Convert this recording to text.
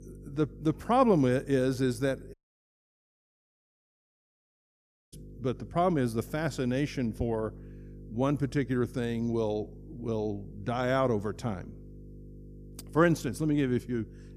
the, the problem is, is that, but the problem is the fascination for one particular thing will, will die out over time. For instance, let me give you a few